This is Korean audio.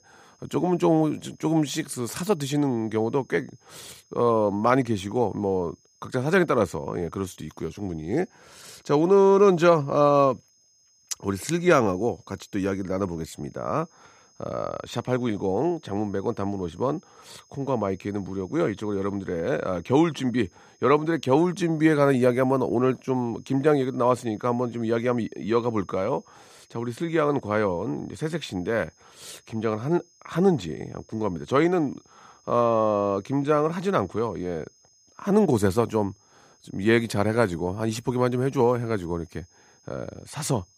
조금은 조금 조금씩 사서 드시는 경우도 꽤어 많이 계시고 뭐 각자 사정에 따라서 예 그럴 수도 있고요, 충분히. 자 오늘은 저어 우리 슬기양하고 같이 또 이야기를 나눠보겠습니다. 어, 샷8910 장문 백원 단문 50원 콩과 마이크는 무료고요 이쪽으로 여러분들의 어, 겨울 준비 여러분들의 겨울 준비에 관한 이야기 한번 오늘 좀 김장 얘기도 나왔으니까 한번 좀 이야기 한번 이어가 볼까요 자 우리 슬기양은 과연 새색신인데 김장을 한, 하는지 궁금합니다 저희는 어, 김장을 하지는 않고요 예. 하는 곳에서 좀, 좀 얘기 잘 해가지고 한 20포기만 좀 해줘 해가지고 이렇게 사서